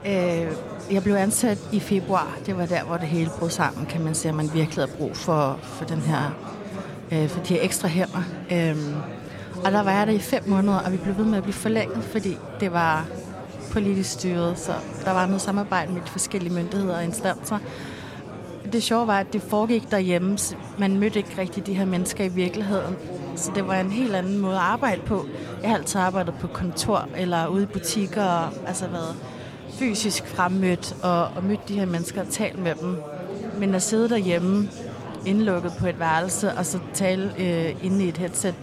Øh, jeg blev ansat i februar. Det var der, hvor det hele brød sammen, kan man sige, at man virkelig havde brug for, for, den her, øh, for de her ekstra hænder. Øh, og der var jeg der i fem måneder, og vi blev ved med at blive forlænget, fordi det var politisk styret. Så der var noget samarbejde med de forskellige myndigheder og instanser. Det sjove var, at det foregik derhjemme. Så man mødte ikke rigtig de her mennesker i virkeligheden. Så det var en helt anden måde at arbejde på. Jeg har altid arbejdet på kontor eller ude i butikker, og altså været fysisk fremmødt og, og mødt de her mennesker og talt med dem. Men at sidde derhjemme, indlukket på et værelse, og så tale øh, inde i et headset,